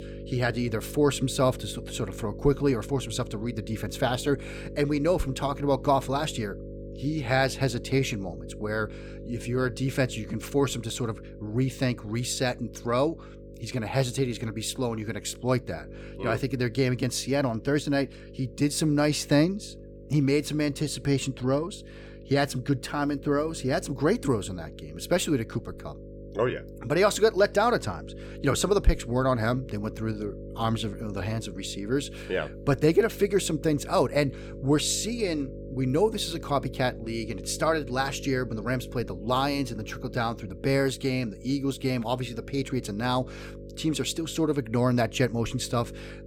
he had to either force himself to sort of throw quickly or force himself to read the defense faster and we know from talking about golf last year he has hesitation moments where if you're a defense you can force him to sort of rethink reset and throw He's going to hesitate. He's going to be slow, and you're going to exploit that. Oh. You know, I think in their game against Seattle on Thursday night. He did some nice things. He made some anticipation throws. He had some good timing throws. He had some great throws in that game, especially to Cooper Cup. Oh, yeah. But he also got let down at times. You know, some of the picks weren't on him. They went through the arms of you know, the hands of receivers. Yeah. But they got to figure some things out. And we're seeing, we know this is a copycat league. And it started last year when the Rams played the Lions and then trickled down through the Bears game, the Eagles game, obviously the Patriots. And now teams are still sort of ignoring that jet motion stuff.